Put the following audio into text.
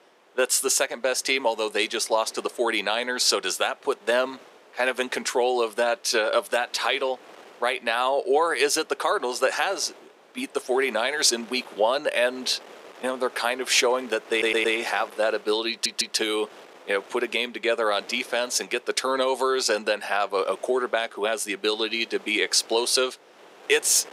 that's the second best team although they just lost to the 49ers so does that put them kind of in control of that uh, of that title right now or is it the cardinals that has beat the 49ers in week 1 and you know they're kind of showing that they have that ability to you know put a game together on defense and get the turnovers and then have a, a quarterback who has the ability to be explosive it's